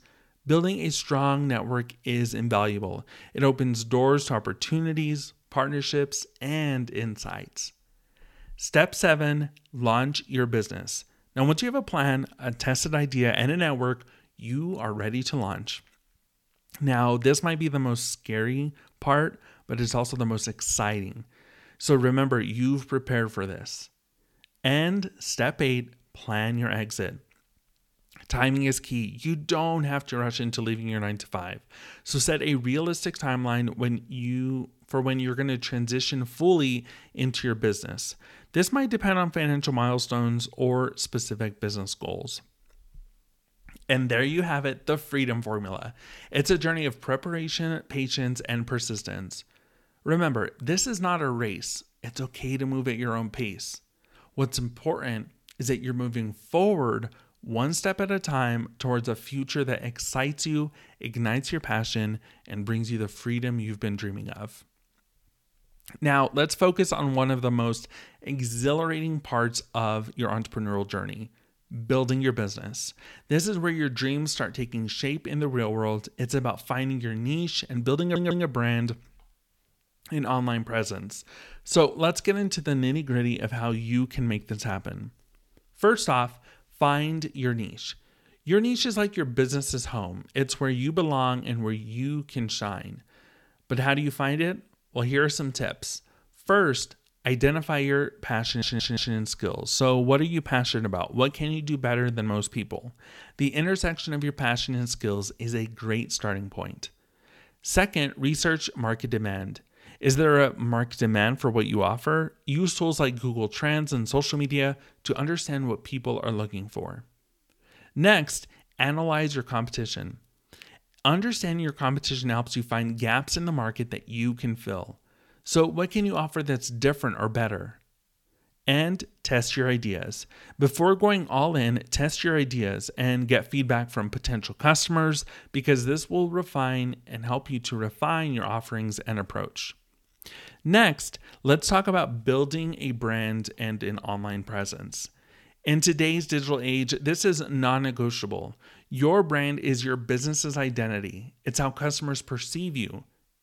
Building a strong network is invaluable. It opens doors to opportunities, partnerships, and insights. Step seven, launch your business. Now, once you have a plan, a tested idea, and a network, you are ready to launch. Now, this might be the most scary part, but it's also the most exciting. So remember you've prepared for this. And step 8, plan your exit. Timing is key. You don't have to rush into leaving your 9 to 5. So set a realistic timeline when you for when you're going to transition fully into your business. This might depend on financial milestones or specific business goals. And there you have it, the freedom formula. It's a journey of preparation, patience, and persistence. Remember, this is not a race. It's okay to move at your own pace. What's important is that you're moving forward one step at a time towards a future that excites you, ignites your passion, and brings you the freedom you've been dreaming of. Now, let's focus on one of the most exhilarating parts of your entrepreneurial journey building your business. This is where your dreams start taking shape in the real world. It's about finding your niche and building a brand. In online presence. So let's get into the nitty gritty of how you can make this happen. First off, find your niche. Your niche is like your business's home, it's where you belong and where you can shine. But how do you find it? Well, here are some tips. First, identify your passion and skills. So, what are you passionate about? What can you do better than most people? The intersection of your passion and skills is a great starting point. Second, research market demand is there a marked demand for what you offer use tools like google trends and social media to understand what people are looking for next analyze your competition understanding your competition helps you find gaps in the market that you can fill so what can you offer that's different or better and test your ideas before going all in test your ideas and get feedback from potential customers because this will refine and help you to refine your offerings and approach Next, let's talk about building a brand and an online presence. In today's digital age, this is non negotiable. Your brand is your business's identity, it's how customers perceive you.